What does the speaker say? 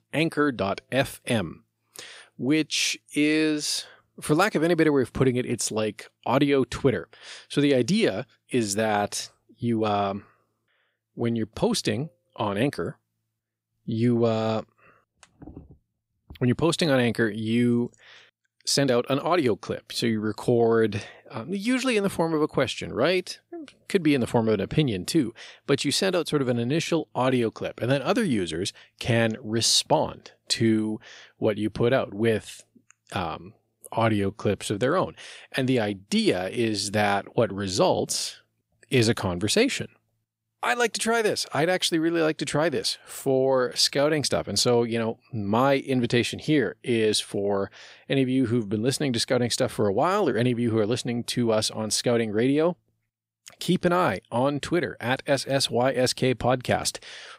anchor.fm which is for lack of any better way of putting it it's like audio twitter so the idea is that you uh, when you're posting on anchor you uh, when you're posting on anchor you send out an audio clip so you record um, usually in the form of a question right could be in the form of an opinion too, but you send out sort of an initial audio clip and then other users can respond to what you put out with um, audio clips of their own. And the idea is that what results is a conversation. I'd like to try this. I'd actually really like to try this for scouting stuff. And so, you know, my invitation here is for any of you who've been listening to scouting stuff for a while or any of you who are listening to us on Scouting Radio. Keep an eye on Twitter at SSYSK Podcast